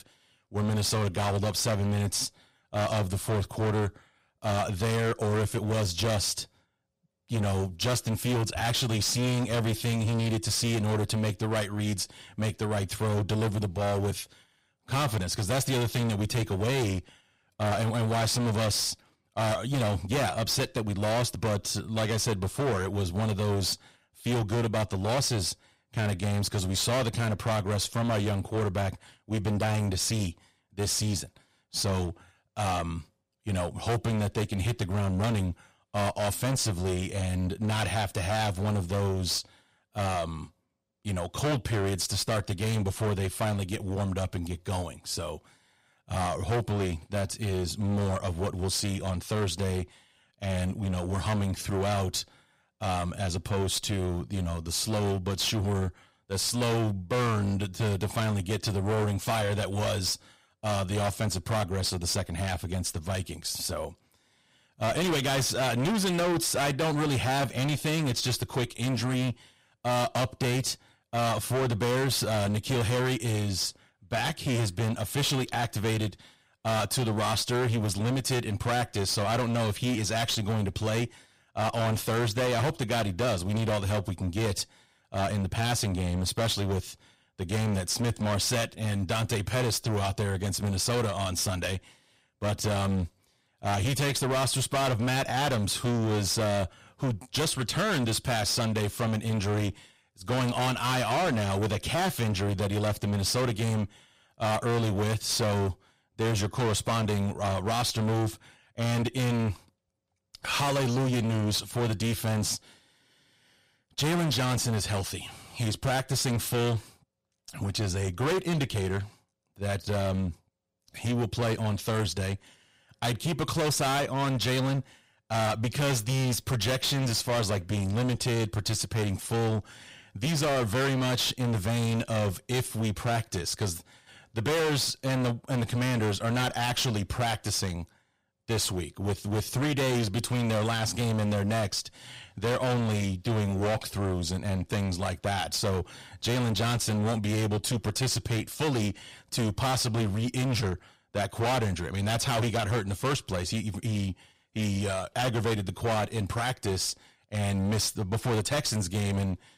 where Minnesota gobbled up seven minutes uh, of the fourth quarter uh, there, or if it was just, you know, Justin Fields actually seeing everything he needed to see in order to make the right reads, make the right throw, deliver the ball with confidence. Because that's the other thing that we take away uh, and, and why some of us. Are, you know, yeah, upset that we lost. But like I said before, it was one of those feel good about the losses kind of games because we saw the kind of progress from our young quarterback we've been dying to see this season. So, um, you know, hoping that they can hit the ground running uh, offensively and not have to have one of those, um, you know, cold periods to start the game before they finally get warmed up and get going. So, uh, hopefully that is more of what we'll see on Thursday, and you know we're humming throughout, um, as opposed to you know the slow but sure, the slow burned to to finally get to the roaring fire that was uh, the offensive progress of the second half against the Vikings. So uh, anyway, guys, uh, news and notes. I don't really have anything. It's just a quick injury uh, update uh, for the Bears. Uh, Nikhil Harry is. Back. he has been officially activated uh, to the roster. He was limited in practice, so I don't know if he is actually going to play uh, on Thursday. I hope to God he does. We need all the help we can get uh, in the passing game, especially with the game that Smith, Marset, and Dante Pettis threw out there against Minnesota on Sunday. But um, uh, he takes the roster spot of Matt Adams, who was uh, who just returned this past Sunday from an injury he's going on ir now with a calf injury that he left the minnesota game uh, early with. so there's your corresponding uh, roster move. and in hallelujah news for the defense, jalen johnson is healthy. he's practicing full, which is a great indicator that um, he will play on thursday. i'd keep a close eye on jalen uh, because these projections as far as like being limited, participating full, these are very much in the vein of if we practice, because the Bears and the and the Commanders are not actually practicing this week. with With three days between their last game and their next, they're only doing walkthroughs and, and things like that. So Jalen Johnson won't be able to participate fully to possibly re injure that quad injury. I mean, that's how he got hurt in the first place. He he he uh, aggravated the quad in practice and missed the, before the Texans game and.